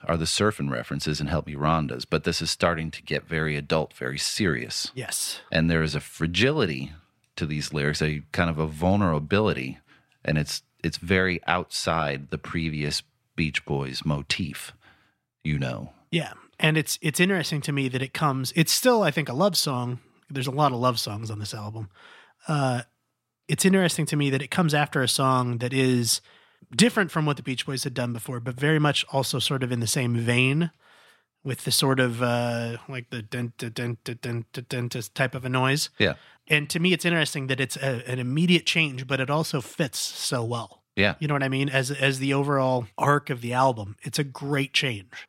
are the surfing references and help me Ronda's, but this is starting to get very adult, very serious. Yes. And there is a fragility to these lyrics, a kind of a vulnerability. And it's it's very outside the previous Beach Boys motif, you know. Yeah. And it's it's interesting to me that it comes it's still, I think, a love song. There's a lot of love songs on this album. Uh it's interesting to me that it comes after a song that is different from what the Beach Boys had done before, but very much also sort of in the same vein, with the sort of uh, like the dent, dent, dent, dent, dentist type of a noise. Yeah. And to me, it's interesting that it's a, an immediate change, but it also fits so well. Yeah. You know what I mean? As as the overall arc of the album, it's a great change.